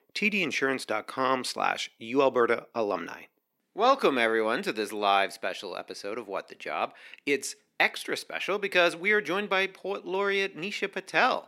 tdinsurance.com slash ualberta alumni Welcome, everyone, to this live special episode of What the Job. It's extra special because we are joined by poet laureate Nisha Patel.